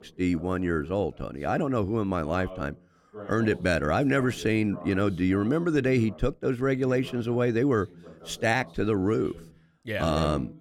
years old, Tony. I don't know who in my lifetime earned it better. I've never seen. You know, do you remember the day he took those regulations away? They were stacked to the roof. Yeah. um